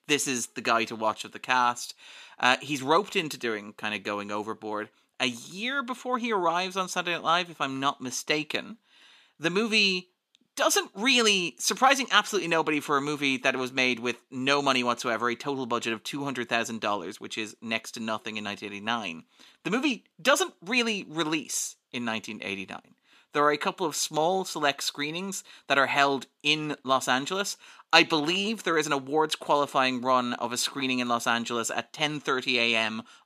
this is the guy to watch of the cast. Uh, he's roped into doing kind of going overboard. A year before he arrives on Saturday Night Live, if I'm not mistaken, the movie doesn't really surprising absolutely nobody for a movie that was made with no money whatsoever a total budget of $200000 which is next to nothing in 1989 the movie doesn't really release in 1989 there are a couple of small select screenings that are held in los angeles i believe there is an awards qualifying run of a screening in los angeles at 1030 a.m